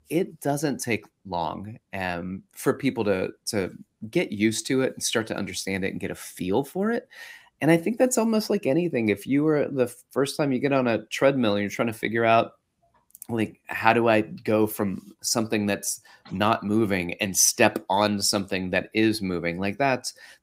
It doesn't take long um, for people to to get used to it and start to understand it and get a feel for it. And I think that's almost like anything. If you were the first time you get on a treadmill and you're trying to figure out, like, how do I go from something that's not moving and step on something that is moving? Like that's